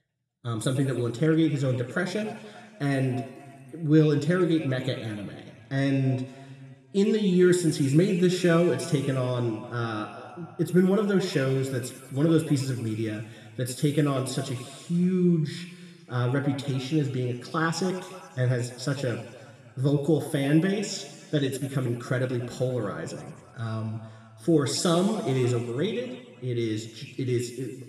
um, something that will interrogate his own depression and. Will interrogate mecha anime. And in the years since he's made this show, it's taken on, uh, it's been one of those shows that's one of those pieces of media that's taken on such a huge uh, reputation as being a classic and has such a vocal fan base that it's become incredibly polarizing. Um, for some, it is overrated. It is, it is it,